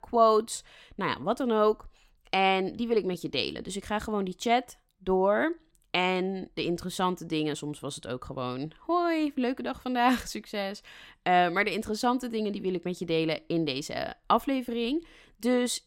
quotes, nou ja, wat dan ook. En die wil ik met je delen, dus ik ga gewoon die chat door. En de interessante dingen, soms was het ook gewoon hoi, leuke dag vandaag, succes. Uh, maar de interessante dingen die wil ik met je delen in deze aflevering. Dus